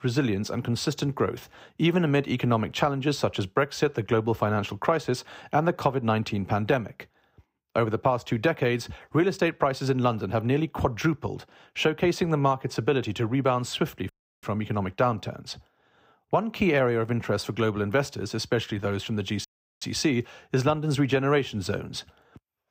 resilience and consistent growth, even amid economic challenges such as Brexit, the global financial crisis, and the COVID 19 pandemic. Over the past two decades, real estate prices in London have nearly quadrupled, showcasing the market's ability to rebound swiftly from economic downturns. One key area of interest for global investors, especially those from the GCC, is London's regeneration zones.